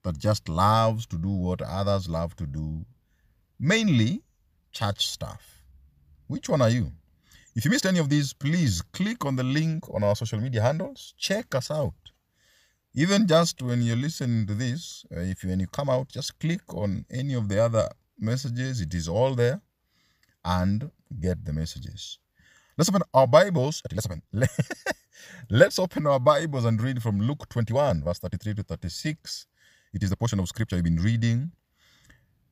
that just loves to do what others love to do mainly church stuff which one are you if you missed any of these please click on the link on our social media handles check us out even just when you're listening to this if you when you come out just click on any of the other messages it is all there and get the messages let's open our bibles let's open Let's open our Bibles and read from Luke twenty-one, verse thirty-three to thirty-six. It is the portion of Scripture you've been reading.